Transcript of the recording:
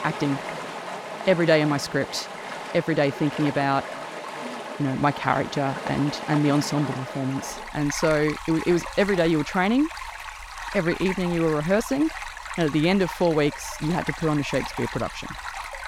acting every day in my script every day thinking about you know my character and and the ensemble performance and so it was, it was every day you were training every evening you were rehearsing and at the end of four weeks you had to put on a shakespeare production